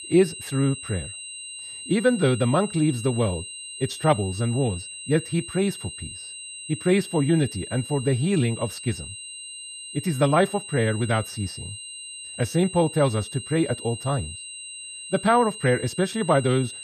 is through prayer. Even though the monk leaves the world, its troubles and wars, yet he prays for peace. He prays for unity and for the healing of schism. It is the life of prayer without ceasing. As St. Paul tells us to pray at all times. The power of prayer, especially by those